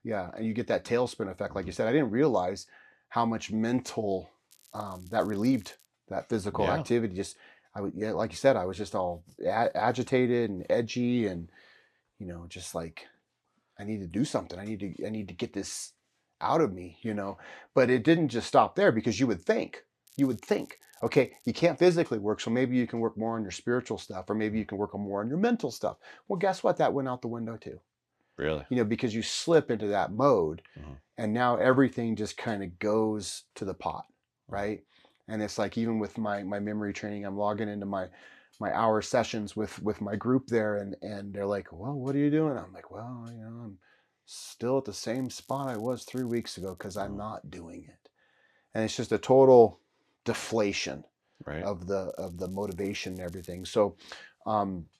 yeah and you get that tailspin effect like you said i didn't realize how much mental um, that relieved that physical yeah. activity just i would yeah like you said i was just all agitated and edgy and you know just like i need to do something i need to i need to get this out of me you know but it didn't just stop there because you would think you would think okay you can't physically work so maybe you can work more on your spiritual stuff or maybe you can work on more on your mental stuff well guess what that went out the window too really you know because you slip into that mode mm-hmm. and now everything just kind of goes to the pot right and it's like even with my my memory training i'm logging into my my hour sessions with with my group there and and they're like well what are you doing i'm like well you know i'm still at the same spot i was three weeks ago because i'm not doing it and it's just a total deflation right. of the of the motivation and everything so um